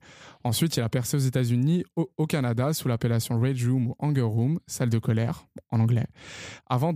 Ensuite, il a percé aux États-Unis, au, au Canada, sous l'appellation Rage Room ou Anger Room, salle de colère, en anglais. Avant